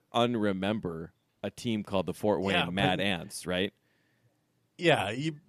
unremember a team called the Fort Wayne yeah. Mad Ants, right? Yeah, you,